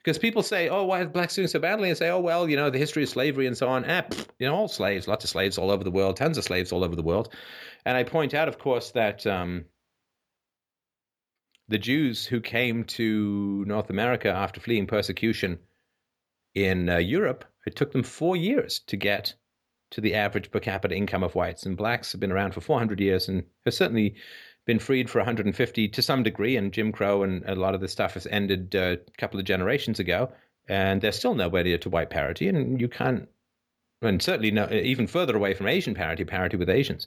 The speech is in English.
people say, oh, why are black students so badly? And say, oh, well, you know, the history of slavery and so on. Eh, pfft, you know, all slaves, lots of slaves all over the world, tons of slaves all over the world. And I point out, of course, that um, the Jews who came to North America after fleeing persecution in uh, Europe, it took them four years to get to the average per capita income of whites. And blacks have been around for 400 years and have certainly... Been freed for 150 to some degree, and Jim Crow and a lot of this stuff has ended uh, a couple of generations ago. And there's still nowhere near to white parity, and you can't, and certainly no even further away from Asian parity, parity with Asians,